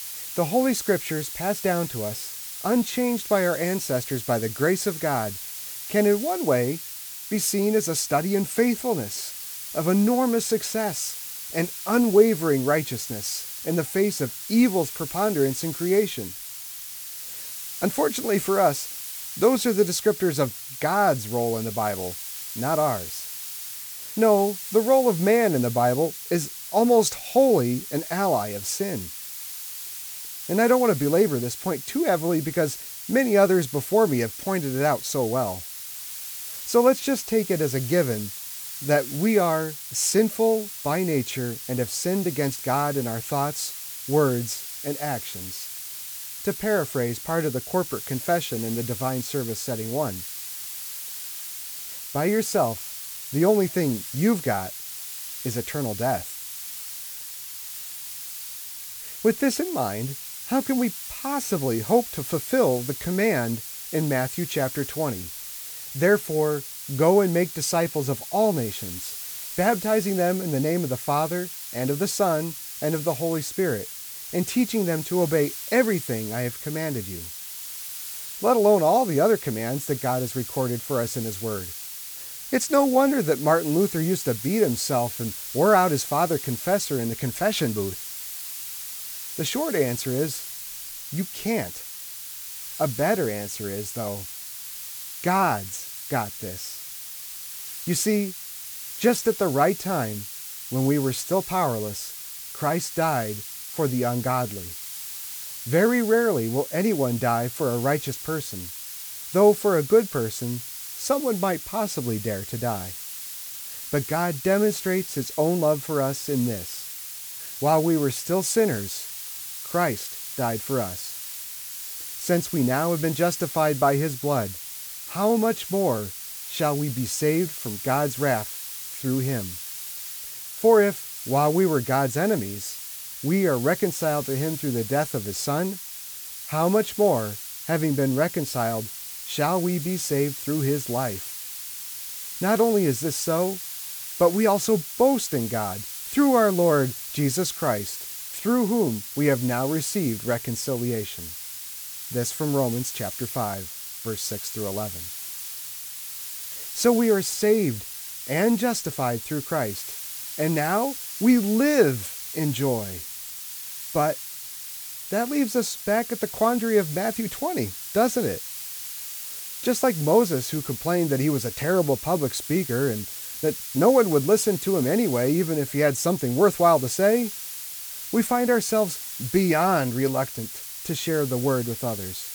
The Holy Scriptures passed down to us, unchanged by our ancestors by the grace of God, can in one way be seen as a study in faithfulness, of enormous success, and unwavering righteousness in the face of evil's preponderance in creation. Unfortunately for us, those are the descriptors of God's role in the Bible, not ours. No, the role of man in the Bible is almost wholly an ally of sin. And I don't want to belabor this point too heavily because many others before me have pointed it out so well. So let's just take it as a given that we are sinful by nature and have sinned against God in our thoughts, words, and actions. To paraphrase part of the corporate confession in the Divine Service Setting 1. By yourself, the only thing you've got is eternal death. With this in mind, how can we possibly hope to fulfill the command in Matthew chapter 20? Therefore, go and make disciples of all nations, baptizing them in the name of the Father, and of the Son, and of the Holy Spirit, and teaching them to obey everything I have commanded you, let alone all the other commands that God has recorded for us in His Word. It's no wonder that Martin Luther used to beat himself and wore out his father confessor in the confession booth. The short answer is, you can't. A better answer is, though, God's got this. You see, just at the right time, when we were still powerless, Christ died for the ungodly. Very rarely will anyone die for a righteous person, though for a good person, Someone might possibly dare to die. But God demonstrates His own love for us in this while we were still sinners, Christ died for us. Since we now have been justified by His blood, how much more shall we be saved from God's wrath through Him? For if, while we were God's enemies, we are reconciled to Him through the death of His Son, how much more, having been reconciled, shall we be saved through his life not only is this so but we also boast in god through our lord jesus christ through whom we have now received reconciliation this from romans chapter 5 verse 6 through 11 so we are saved and justified through christ and now we live in joy but that leaves us back at the quandary of matthew 20 doesn't it just like Moses, who complained that he was a terrible public speaker and that no one would listen to him anyway, even if he had something worthwhile to say, we find ourselves beyond reluctant to share the word with others.